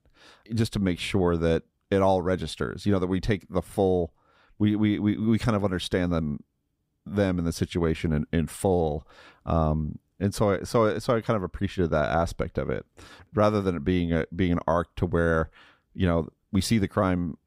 just to make sure that it all registers you know that we take the full we we we, we kind of understand them them in the situation in, in full um and so, so, so I kind of appreciated that aspect of it rather than it being a, being an arc to where, you know, we see the crime